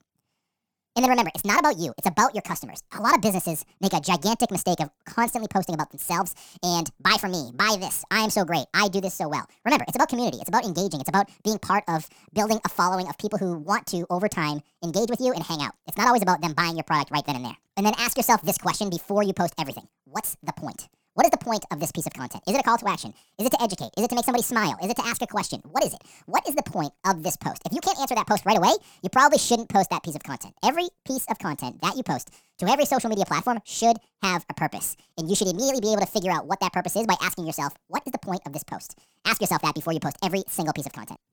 And then remember, it's not about you, it's about your customers. A lot of businesses make a gigantic mistake of Constantly posting about themselves and buy from me, buy this. I am so great. I do this so well. Remember, it's about community, it's about engaging, it's about being part of building a following of people who want to over time engage with you and hang out. It's not always about them buying your product right then and there. And then ask yourself this question before you post everything What's the point? What is the point of this piece of content? Is it a call to action? Is it to educate? Is it to make somebody smile? Is it to ask a question? What is it? What is the point of this post? If you can't answer that post right away, you probably shouldn't post that piece of content. Every piece of content that you post to every social media platform should have a purpose. And you should immediately be able to figure out what that purpose is by asking yourself, what is the point of this post? Ask yourself that before you post every single piece of content.